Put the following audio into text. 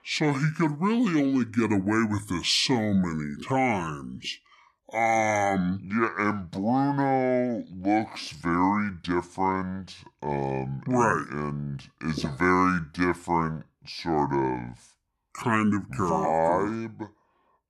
So he could really only get away with this so many times. Um, yeah, and Bruno looks very different, um, right? And, and is a very different sort of kind of character. vibe. Um,